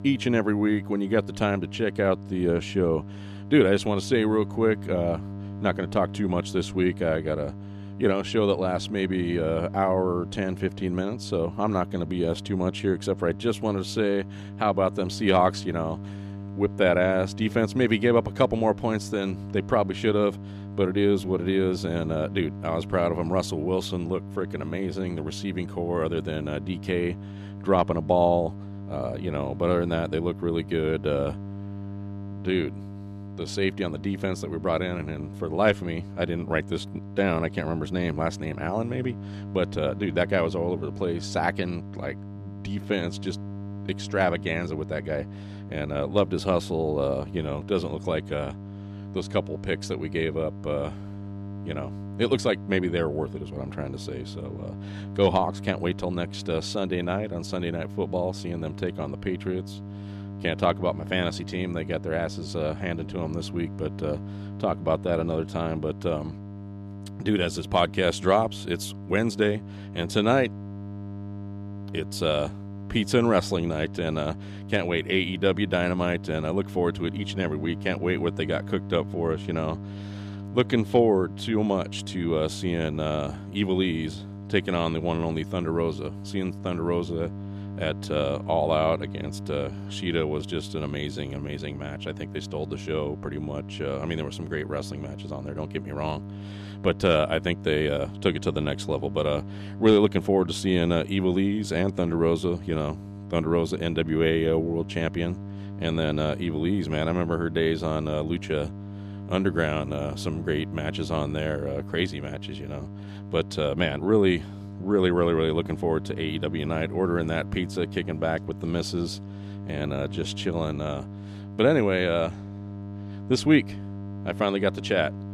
each and every week when you got the time to check out the uh, show dude i just want to say real quick uh, not going to talk too much this week i got a you know show that lasts maybe an uh, hour 10 15 minutes so i'm not going to BS too much here except for i just want to say how about them seahawks you know Whip that ass. Defense maybe gave up a couple more points than they probably should have, but it is what it is. And, uh, dude, I was proud of him. Russell Wilson looked freaking amazing. The receiving core, other than uh, DK dropping a ball, uh, you know, but other than that, they looked really good. Uh, dude, the safety on the defense that we brought in, and for the life of me, I didn't write this down. I can't remember his name. Last name, Allen, maybe. But, uh, dude, that guy was all over the place, sacking, like defense, just extravaganza with that guy and uh loved his hustle uh you know doesn't look like uh those couple picks that we gave up uh you know it looks like maybe they're worth it is what i'm trying to say so uh go hawks can't wait till next uh, sunday night on sunday night football seeing them take on the patriots can't talk about my fantasy team they got their asses uh handed to them this week but uh talk about that another time but um dude as this podcast drops it's wednesday and tonight it's uh Pizza and Wrestling Night, and uh, can't wait, AEW Dynamite, and I look forward to it each and every week. Can't wait what they got cooked up for us, you know. Looking forward too much to uh, seeing uh, Evil Ease taking on the one and only Thunder Rosa. Seeing Thunder Rosa at uh, all out against uh shida was just an amazing amazing match i think they stole the show pretty much uh, i mean there were some great wrestling matches on there don't get me wrong but uh i think they uh took it to the next level but uh really looking forward to seeing uh, evil ease and thunder rosa you know thunder rosa nwa uh, world champion and then uh evil ease man i remember her days on uh, lucha underground uh, some great matches on there uh, crazy matches you know but uh man really Really, really, really looking forward to AEW night, ordering that pizza, kicking back with the misses, and uh, just chilling. Uh. But anyway, uh, this week I finally got to chat